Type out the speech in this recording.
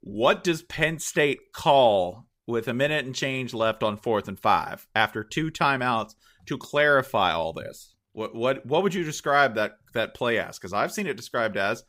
what does Penn State call with a minute and change left on fourth and five after two timeouts to clarify all this? What what what would you describe that that play as? Because I've seen it described as